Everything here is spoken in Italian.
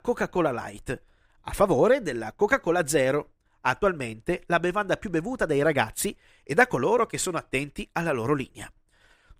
Coca-Cola Light, a favore della Coca-Cola Zero. Attualmente la bevanda più bevuta dai ragazzi e da coloro che sono attenti alla loro linea.